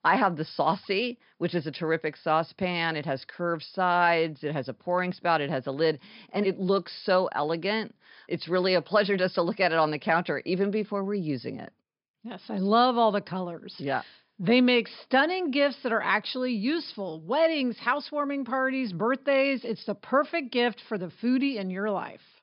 I have the Saucy, which is a terrific saucepan. It has curved sides, it has a pouring spout, it has a lid, and it looks so elegant. It's really a pleasure just to look at it on the counter even before we're using it. Yes, I love all the colors. Yeah. They make stunning gifts that are actually useful weddings, housewarming parties, birthdays. It's the perfect gift for the foodie in your life.